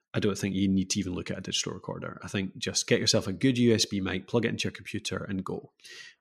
i don't think you need to even look at a digital recorder i think just get yourself a good usb mic plug it into your computer and go